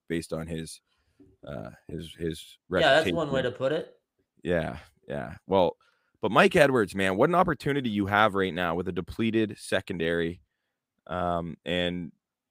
based on his, uh his, his, recitation. yeah, that's one way to put it. Yeah, yeah. Well, but Mike Edwards, man, what an opportunity you have right now with a depleted secondary. Um, and